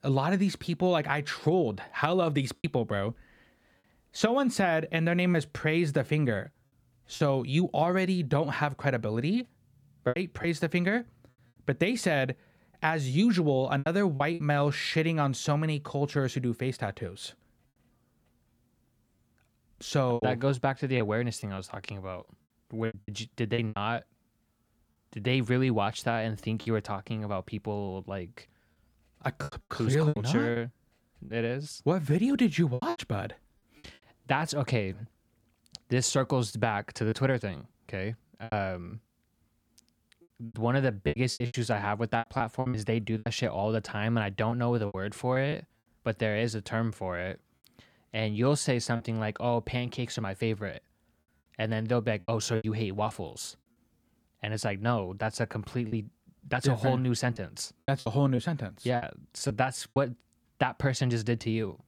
a lot of these people like i trolled how love these people bro someone said and their name is praise the finger so you already don't have credibility right praise the finger but they said as usual another white male shitting on so many cultures who do face tattoos so that goes back to the awareness thing i was talking about what did you did they not did they really watch that and think you were talking about people like a culture not. it is what video did you watch bud that's okay this circles back to the Twitter thing okay um one of the biggest issues I have with that platform is they do that shit all the time and I don't know the word for it, but there is a term for it and you'll say something like, oh pancakes are my favorite. And then they'll be like, "Oh, so you hate waffles?" And it's like, "No, that's a completely that's Different. a whole new sentence." That's a whole new sentence. Yeah. So that's what that person just did to you.